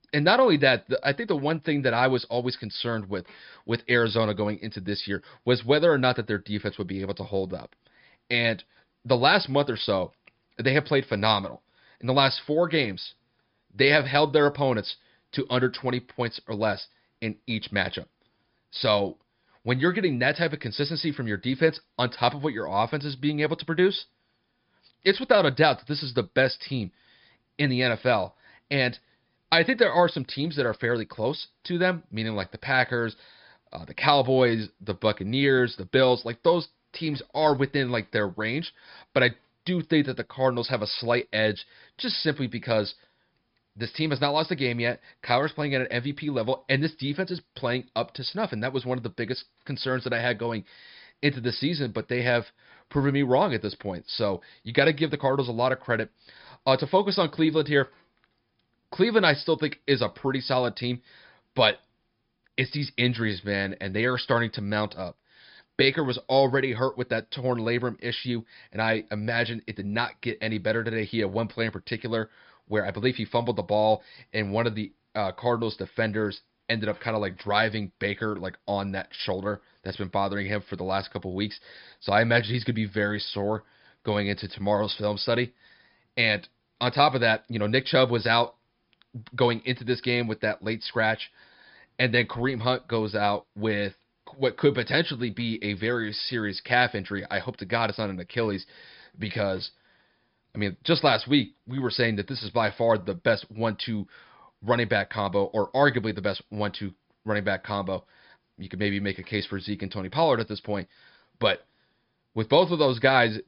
and not only that i think the one thing that i was always concerned with with arizona going into this year was whether or not that their defense would be able to hold up and the last month or so they have played phenomenal in the last four games they have held their opponents to under 20 points or less in each matchup so when you're getting that type of consistency from your defense on top of what your offense is being able to produce it's without a doubt that this is the best team in the nfl and I think there are some teams that are fairly close to them, meaning like the Packers, uh, the Cowboys, the Buccaneers, the Bills. Like those teams are within like their range, but I do think that the Cardinals have a slight edge, just simply because this team has not lost a game yet. Kyler's playing at an MVP level, and this defense is playing up to snuff. And that was one of the biggest concerns that I had going into the season, but they have proven me wrong at this point. So you got to give the Cardinals a lot of credit. Uh, to focus on Cleveland here. Cleveland, I still think is a pretty solid team, but it's these injuries, man, and they are starting to mount up. Baker was already hurt with that torn labrum issue, and I imagine it did not get any better today. He had one play in particular where I believe he fumbled the ball, and one of the uh, Cardinals defenders ended up kind of like driving Baker like on that shoulder that's been bothering him for the last couple weeks. So I imagine he's going to be very sore going into tomorrow's film study. And on top of that, you know, Nick Chubb was out. Going into this game with that late scratch. And then Kareem Hunt goes out with what could potentially be a very serious calf injury. I hope to God it's not an Achilles because, I mean, just last week we were saying that this is by far the best 1 2 running back combo, or arguably the best 1 2 running back combo. You could maybe make a case for Zeke and Tony Pollard at this point. But with both of those guys